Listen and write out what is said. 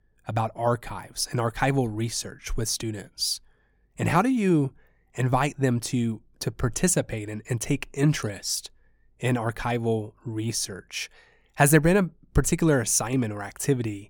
about archives and archival research with students, and how do you invite them to to participate in, and take interest in archival research? Has there been a particular assignment or activity